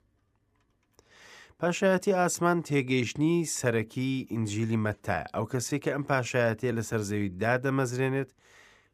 پاشەتی ئاسمان تێگەیشتنیسەرەکی ئنجلی مای، ئەو کەسێکە ئەم پاشایەتیە لە سرزەوی دادەمەزرێنێت